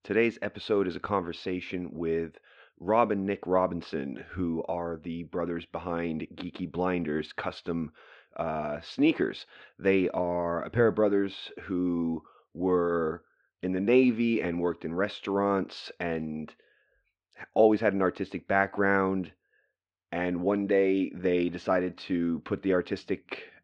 Today's episode is a conversation with Rob and Nick Robinson, who are the brothers behind Geeky Blinders custom uh, sneakers. They are a pair of brothers who were in the Navy and worked in restaurants and always had an artistic background. And one day they decided to put the artistic